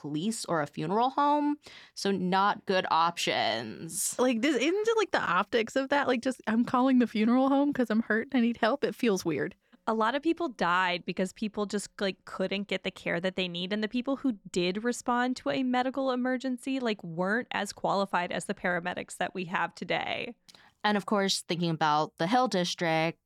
or a funeral home. So not good options. Like, this isn't it like the optics of that. Like, just I'm calling the funeral home because I'm hurt and I need help. It feels weird a lot of people died because people just like couldn't get the care that they need and the people who did respond to a medical emergency like weren't as qualified as the paramedics that we have today and of course thinking about the hill district